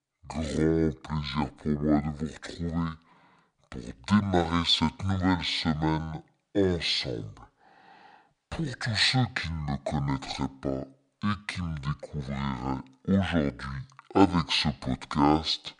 grand plaisir pour moi de vous retrouver pour démarrer cette nouvelle semaine ensemble. Pour tous ceux qui ne me connaîtraient pas et qui me découvriraient aujourd'hui avec ce podcast,